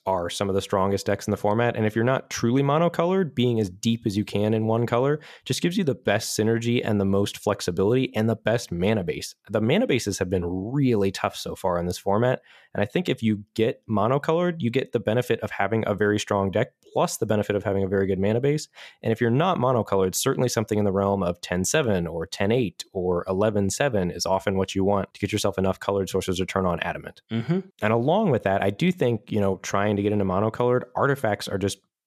are some of the strongest decks in the format. And if you're not truly monocolored, being as deep as you can in one color just gives you the best synergy and the most flexibility and the best mana base. The mana bases have been really tough so far in this format. And I think if you get monocolored, you get the benefit of having a very strong deck plus the benefit of having a very good mana base and if you're not monocolored certainly something in the realm of 10 seven or 10 8 or 11 7 is often what you want to get yourself enough colored sources to turn on adamant mm-hmm. and along with that I do think you know trying to get into monocolored artifacts are just